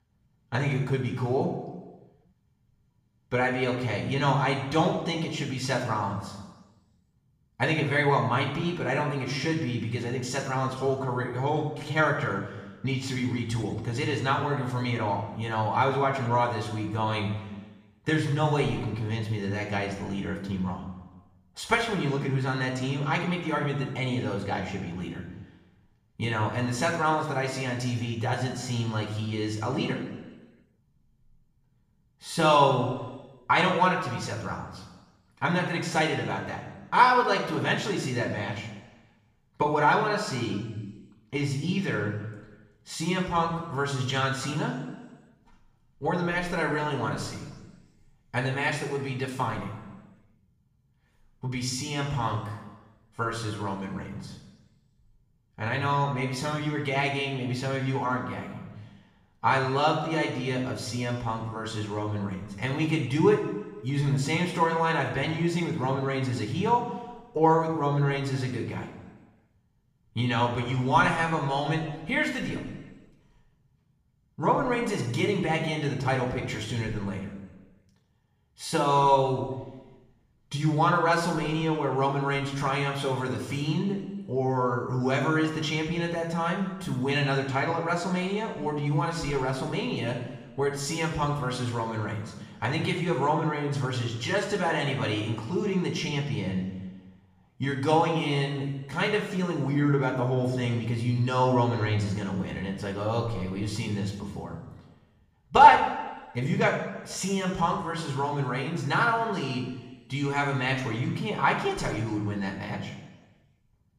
I think it could be cool. But I'd be okay, you know. I don't think it should be Seth Rollins. I think it very well might be, but I don't think it should be because I think Seth Rollins' whole career, whole character, needs to be retooled because it is not working for me at all. You know, I was watching Raw this week, going, "There's no way you can convince me that that guy is the leader of Team Raw," especially when you look at who's on that team. I can make the argument that any of those guys should be leader. You know, and the Seth Rollins that I see on TV doesn't seem like he is a leader. So. I don't want it to be Seth Rollins. I'm not that excited about that. I would like to eventually see that match, but what I want to see is either CM Punk versus John Cena or the match that I really want to see. And the match that would be defining would be CM Punk versus Roman Reigns. And I know maybe some of you are gagging, maybe some of you aren't gagging. I love the idea of CM Punk versus Roman Reigns. And we could do it using the same storyline I've been using with Roman Reigns as a heel or with Roman Reigns as a good guy. You know, but you want to have a moment. Here's the deal Roman Reigns is getting back into the title picture sooner than later. So, do you want a WrestleMania where Roman Reigns triumphs over the Fiend? or whoever is the champion at that time to win another title at wrestlemania or do you want to see a wrestlemania where it's cm punk versus roman reigns i think if you have roman reigns versus just about anybody including the champion you're going in kind of feeling weird about the whole thing because you know roman reigns is going to win and it's like okay we've well, seen this before but if you got cm punk versus roman reigns not only do you have a match where you can't i can't tell you who would win that match